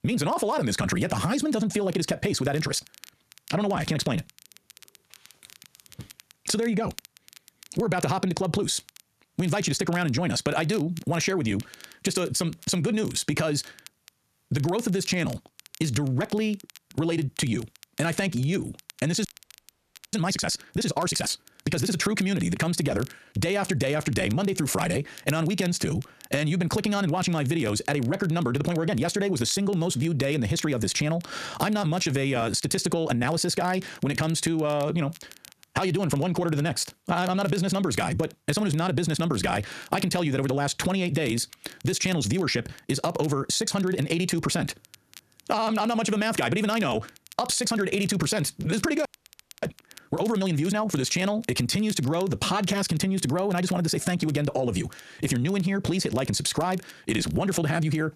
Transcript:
means an awful lot in this country, yet the Heisman doesn't feel like it has kept pace with that interest. I don't know why. I can't explain it. So there you go. We're about to hop into Club Plus. We invite you to stick around and join us. But I do want to share with you just a, some, some good news because the growth of this channel is directly related to you. And I thank you. And this isn't my success, this is our success because this is a true community that comes together day after day after day, Monday through Friday, and on weekends too. And you've been clicking on and watching my videos at a record number to the point where, again, yesterday was the single most viewed day in the history of this channel. I'm not much of a uh, statistical analysis guy when it comes to, uh, you know, how you doing from one quarter to the next. I- I'm not a business numbers guy. But as someone who's not a business numbers guy, I can tell you that over the last 28 days, this channel's viewership. Is up over 682%. Uh, I'm, I'm not much of a math guy, but even I know up 682% is pretty good. We're over a million views now for this channel. It continues to grow. The podcast continues to grow. And I just wanted to say thank you again to all of you. If you're new in here, please hit like and subscribe. It is wonderful to have you here.